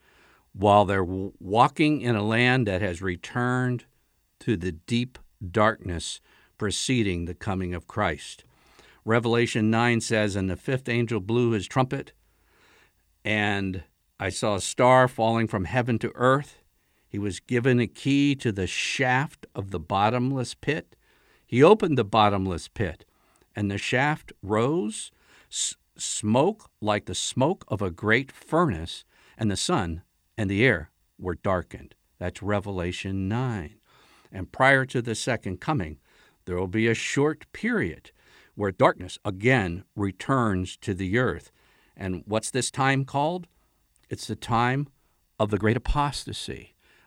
while they're walking in a land that has returned to the deep darkness preceding the coming of Christ. Revelation 9 says, And the fifth angel blew his trumpet, and I saw a star falling from heaven to earth. He was given a key to the shaft of the bottomless pit. He opened the bottomless pit, and the shaft rose S- smoke like the smoke of a great furnace, and the sun and the air were darkened. That's Revelation 9. And prior to the second coming, there will be a short period where darkness again returns to the earth. And what's this time called? It's the time. Of the great apostasy.